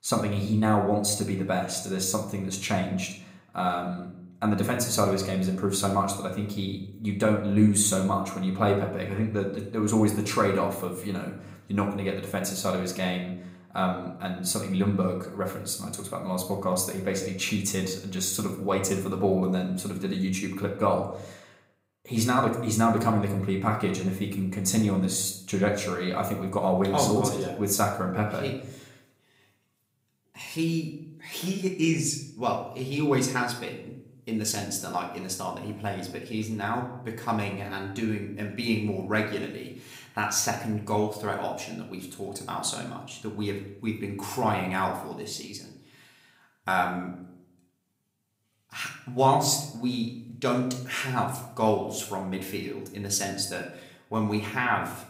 something he now wants to be the best. There's something that's changed. Um and the defensive side of his game has improved so much that I think he, you don't lose so much when you play Pepe. I think that the, there was always the trade-off of you know you're not going to get the defensive side of his game. Um, and something Lundberg referenced and I talked about in the last podcast that he basically cheated and just sort of waited for the ball and then sort of did a YouTube clip goal. He's now the, he's now becoming the complete package, and if he can continue on this trajectory, I think we've got our wings oh, sorted God, yeah. with Saka and Pepe. He, he he is well. He always has been. In the sense that, like in the style that he plays, but he's now becoming and doing and being more regularly that second goal threat option that we've talked about so much that we have we've been crying out for this season. Um Whilst we don't have goals from midfield, in the sense that when we have